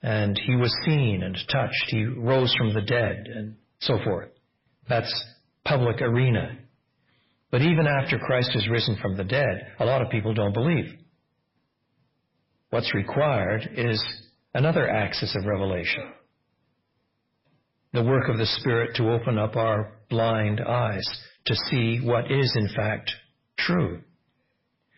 And he was seen and touched. He rose from the dead and so forth. That's public arena. But even after Christ has risen from the dead, a lot of people don't believe. What's required is another axis of revelation the work of the Spirit to open up our blind eyes to see what is in fact true